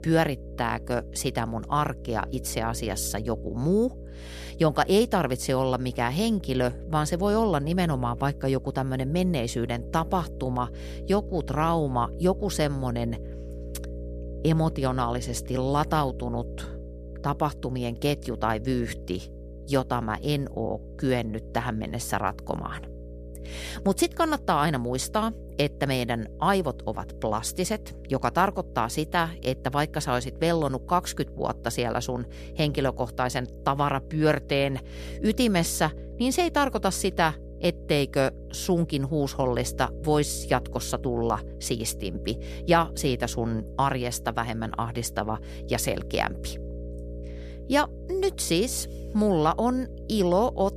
pyörittääkö sitä mun arkea itse asiassa joku muu – jonka ei tarvitse olla mikään henkilö, vaan se voi olla nimenomaan vaikka joku tämmöinen menneisyyden tapahtuma, joku trauma, joku semmoinen emotionaalisesti latautunut tapahtumien ketju tai vyyhti, jota mä en ole kyennyt tähän mennessä ratkomaan. Mutta sitten kannattaa aina muistaa, että meidän aivot ovat plastiset, joka tarkoittaa sitä, että vaikka sä olisit vellonut 20 vuotta siellä sun henkilökohtaisen tavarapyörteen ytimessä, niin se ei tarkoita sitä, etteikö sunkin huushollista voisi jatkossa tulla siistimpi ja siitä sun arjesta vähemmän ahdistava ja selkeämpi. Ja nyt siis mulla on ilo